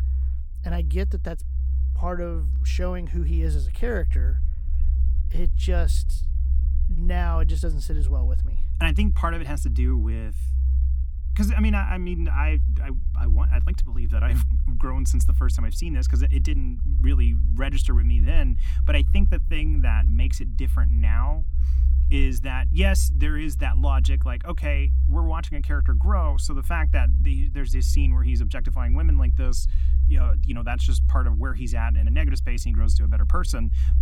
and i get that that's part of showing who he is as a character, it just now it just doesn't sit as well with me. and i think part of it has to do with because i mean I, I mean i i want i'd like to believe that i've grown since the first time i've seen this because it didn't really register with me then but i think the thing that makes it different now is that yes there is that logic like okay we're watching a character grow so the fact that the, there's this scene where he's objectifying women like this you know, you know that's just part of where he's at in a negative space and he grows to a better person